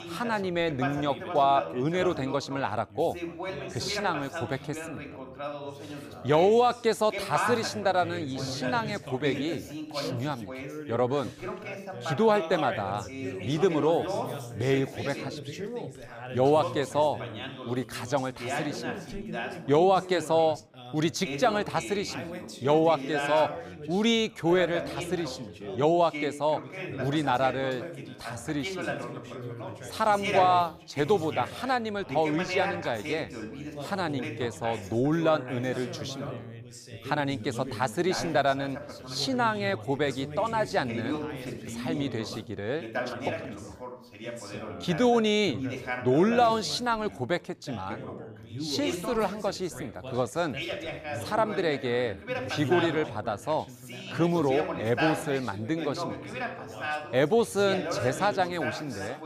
하나님의 능력과 은혜로 된 것임을 알았고 그 신앙을 고백했습니다. 여호와께서 다스리신다라는 이 신앙의 고백이 중요합니다. 여러분 기도할 때마다 믿음으로 매일 고백하십시오. 여호와께서 우리 가정을 다스리십니다. 여호와께서 우리 직장을 다스리십니다. 여호와께서 우리 교회를 다스리십니다. 여호와께서 우리나라를 다스리십니다. 사람과 제도보다 하나님을 더 의지하는 자에게 하나님께서 놀란 은혜를 주십니다. 하나님께서 다스리신다라는 신앙의 고백이 떠나지 않는 그 삶이 되시기를 축복합니다. 기도원이 놀라운 신앙을 고백했지만 실수를 한 것이 있습니다. 그것은 사람들에게 귀고리를 받아서 금으로 애봇을 만든 것입니다. 애봇은 제사장의 옷인데